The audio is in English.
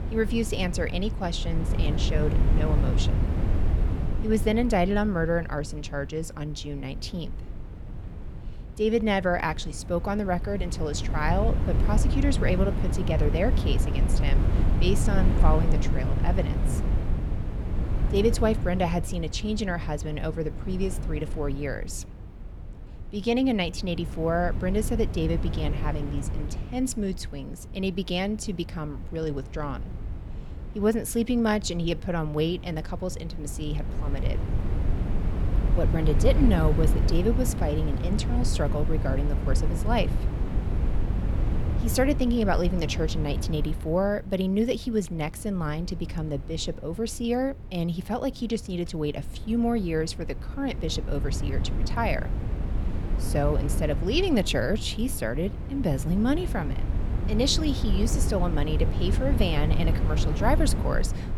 He refused to answer any questions and showed no emotion. He was then indicted on murder and arson charges on June 19th. David never actually spoke on the record until his trial, but prosecutors were able to put together their case against him based on following the trail of evidence. David's wife Brenda had seen a change in her husband over the previous 3 to 4 years. Beginning in 1984, Brenda said that David began having these intense mood swings and he began to become really withdrawn. He wasn't sleeping much and he had put on weight and the couple's intimacy had plummeted. What Brenda didn't know was that David was fighting an internal struggle regarding the course of his life. He started thinking about leaving the church in 1984, but he knew that he was next in line to become the bishop overseer, and he felt like he just needed to wait a few more years for the current bishop overseer to retire. So instead of leaving the church, he started embezzling money from it. Initially, he used the stolen money to pay for a van and a commercial driver's course